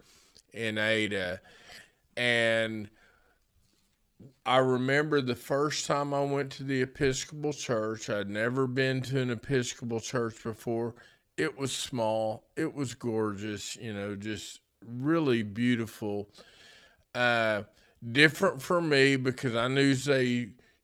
in Ada. And I remember the first time I went to the Episcopal Church. I'd never been to an Episcopal Church before. It was small. It was gorgeous. You know, just really beautiful. Uh, different for me because I knew they